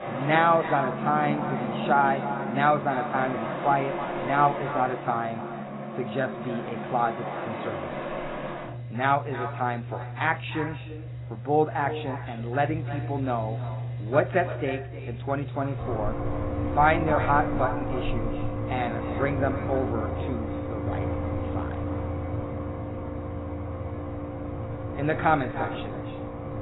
Now is not a time to be shy. Now is not a time to be quiet. Now is not a time to just be a closet conservative. Now is a time for action, for bold action, and letting people know what's at stake in 2024, find their hot button issue, and bring them over to the right side. In the comment section,